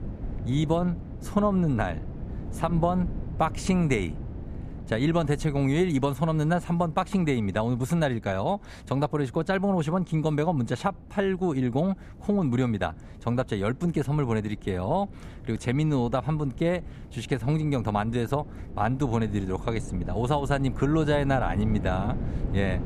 2번 손 없는 날 3번 박싱데이 자, 1번 대체 공휴일 2번 손 없는 날, 3번 박싱데이입니다. 오늘 무슨 날일까요? 정답 보내시고 짧은 5 0원긴건배원 문자, 샵8910, 콩은 무료입니다. 정답자 10분께 선물 보내드릴게요. 그리고 재밌는 오답 한 분께 주식회사 홍진경 더만두에서 만두 보내드리도록 하겠습니다. 오사오사님 근로자의 날 아닙니다. 예.